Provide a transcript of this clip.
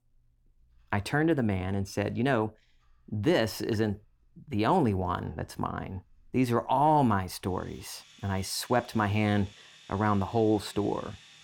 I turned to the man and said, You know, this isn't the only one that's mine. These are all my stories. And I swept my hand around the whole store,